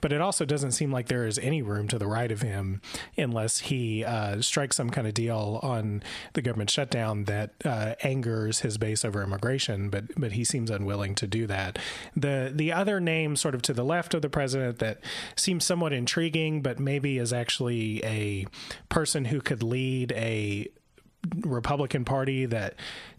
But it also doesn't seem like there is any room to the right of him, unless he uh, strikes some kind of deal on the government shutdown that uh, angers his base over immigration. But but he seems unwilling to do that. the The other name, sort of to the left of the president, that seems somewhat intriguing but maybe is actually a person who could lead a republican party that